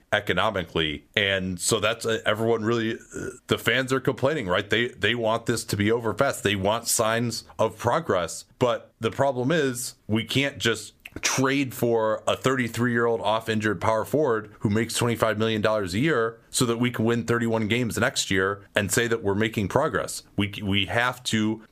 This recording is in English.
economically, and so that's uh, everyone really. Uh, the fans are complaining, right? They they want this to be over fast. They want signs of progress, but the problem is we can't just. Trade for a 33 year old off injured power forward who makes $25 million a year. So, that we can win 31 games next year and say that we're making progress. We, we have to